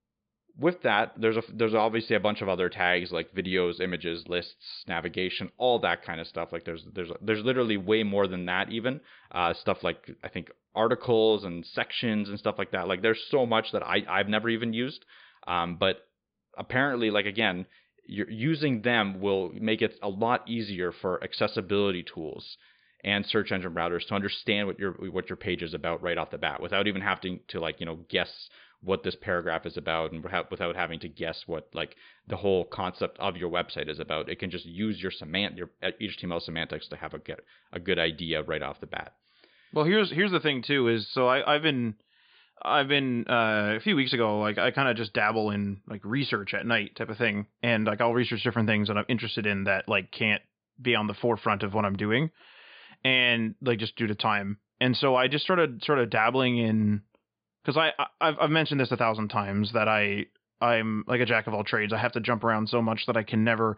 with that, there's a there's obviously a bunch of other tags like videos, images, lists, navigation, all that kind of stuff. Like there's there's there's literally way more than that. Even uh, stuff like I think articles and sections and stuff like that. Like there's so much that I have never even used. Um, but apparently, like again, you're, using them will make it a lot easier for accessibility tools and search engine routers to understand what your what your page is about right off the bat without even having to, to like you know guess. What this paragraph is about, and without having to guess what like the whole concept of your website is about, it can just use your semantic, your HTML semantics, to have a good a good idea right off the bat. Well, here's here's the thing too is so I I've been I've been uh, a few weeks ago like I kind of just dabble in like research at night type of thing, and like I'll research different things that I'm interested in that like can't be on the forefront of what I'm doing, and like just due to time, and so I just started sort of dabbling in. Because I've mentioned this a thousand times that I am like a jack of all trades. I have to jump around so much that I can never